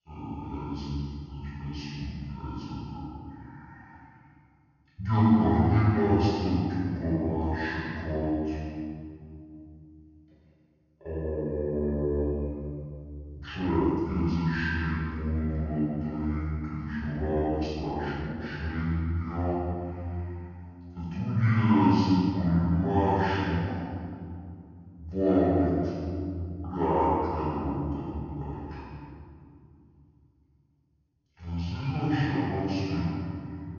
helyzetet, egy feszült helyzetet. Gyakran hibáztatjuk a másikat a saját érzéseink, gondolataink, és a választásaink miatt. Tehát úgy érezzük, hogy a mások valamit ránk erőltetnek. Az igazság az, hogy